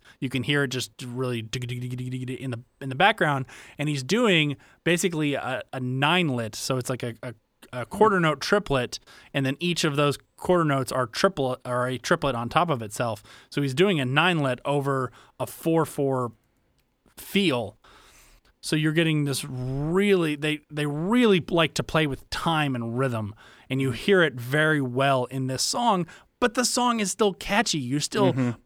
You can hear it just really in the in the background, and he's doing basically a, a nine lit. So it's like a, a a quarter note triplet, and then each of those quarter notes are, triplet, are a triplet on top of itself. So he's doing a nine lit over a four four feel. So you're getting this really, they, they really like to play with time and rhythm, and you hear it very well in this song but the song is still catchy you still mm-hmm.